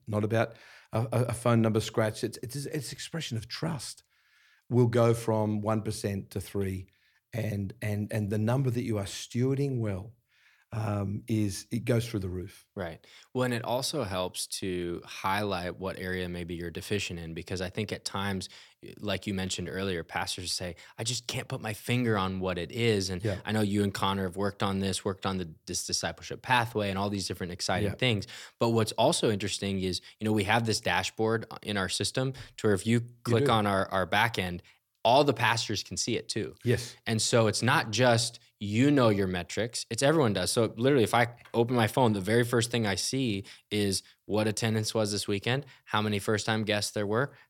not about a, a phone number scratch, it's, it's, it's expression of trust, will go from 1% to 3 and and and the number that you are stewarding well um, is it goes through the roof. Right. Well, and it also helps to highlight what area maybe you're deficient in because I think at times, like you mentioned earlier, pastors say, I just can't put my finger on what it is. And yeah. I know you and Connor have worked on this, worked on the, this discipleship pathway and all these different exciting yeah. things. But what's also interesting is, you know, we have this dashboard in our system to where if you click you on our, our back end, all the pastors can see it too. Yes. And so it's not just. You know your metrics. It's everyone does. So literally if I open my phone, the very first thing I see is what attendance was this weekend, how many first time guests there were,